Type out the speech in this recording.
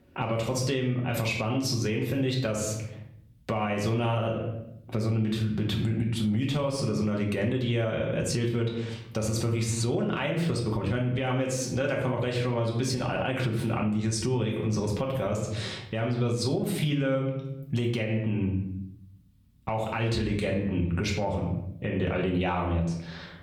aber trotzdem einfach spannend zu sehen, finde ich, dass bei so einer, bei so einem Mythos oder so einer Legende, die hier erzählt wird, dass es wirklich so einen Einfluss bekommt. Ich meine, wir haben jetzt, ne, da kommen auch gleich schon mal so ein bisschen Anknüpfen an die Historik unseres Podcasts. Wir haben über so viele Legenden, auch alte Legenden, gesprochen. In all den Jahren jetzt.